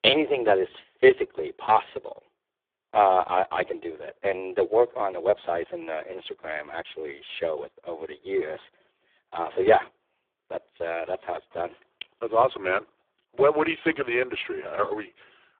anything that is physically possible, uh, I, I can do that. And the work on the websites and the Instagram actually show it over the years. Uh, so, yeah, that's uh, that's how it's done. That's awesome, man. What, what do you think of the industry? Are, are we